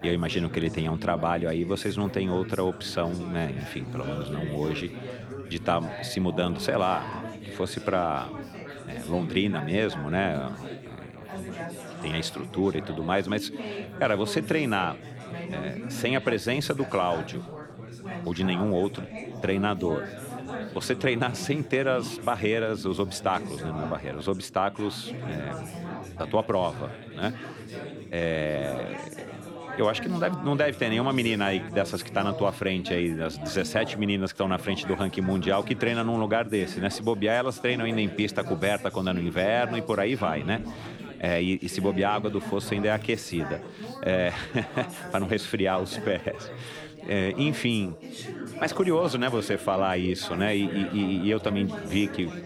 E Eu imagino que ele tenha um trabalho aí. Vocês não têm outra opção, né? Enfim, pelo menos não hoje, de estar tá se mudando, sei lá. Que fosse para é, Londrina, mesmo, né? Uhum. É, que tem a estrutura e tudo mais. Mas, cara, você treinar é, sem a presença do Cláudio ou de nenhum outro treinador? Você treinar sem ter as barreiras, os obstáculos, né? Não é barreira, os obstáculos da é, tua prova, né? É, eu acho que não deve, não deve ter nenhuma menina aí, dessas que tá na tua frente aí, as 17 meninas que estão na frente do ranking mundial, que treina num lugar desse, né? Se bobear, elas treinam ainda em pista coberta quando é no inverno e por aí vai, né? É, e, e se bobear a água do fosso ainda é aquecida é, para não resfriar os pés. É, enfim mais curioso, né? Você falar isso, né? E, e, e eu também vi que,